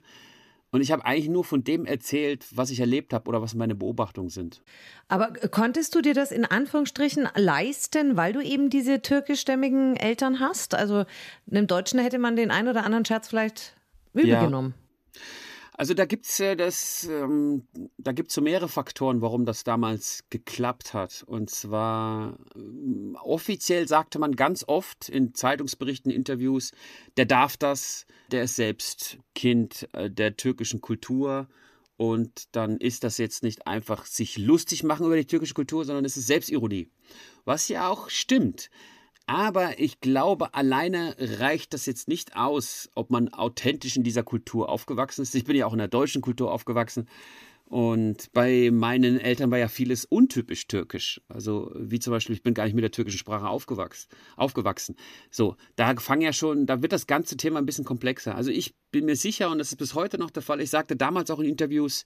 Und ich habe eigentlich nur von dem erzählt, was ich erlebt habe oder was meine Beobachtungen sind. Aber konntest du dir das in Anführungsstrichen leisten, weil du eben diese türkischstämmigen Eltern hast? Also, einem Deutschen hätte man den einen oder anderen Scherz vielleicht übel ja. genommen. Also, da gibt es da so mehrere Faktoren, warum das damals geklappt hat. Und zwar offiziell sagte man ganz oft in Zeitungsberichten, Interviews: der darf das, der ist selbst Kind der türkischen Kultur. Und dann ist das jetzt nicht einfach sich lustig machen über die türkische Kultur, sondern es ist Selbstironie. Was ja auch stimmt. Aber ich glaube, alleine reicht das jetzt nicht aus, ob man authentisch in dieser Kultur aufgewachsen ist. Ich bin ja auch in der deutschen Kultur aufgewachsen und bei meinen Eltern war ja vieles untypisch türkisch. Also wie zum Beispiel, ich bin gar nicht mit der türkischen Sprache aufgewachsen. So, da fangen ja schon, da wird das ganze Thema ein bisschen komplexer. Also ich bin mir sicher und das ist bis heute noch der Fall, ich sagte damals auch in Interviews,